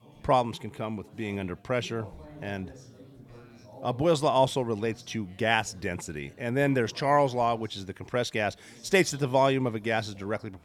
problems can come with being under pressure and. Uh, Boyle's Law also relates to gas density. And then there's Charles' Law, which is the compressed gas, states that the volume of a gas is directly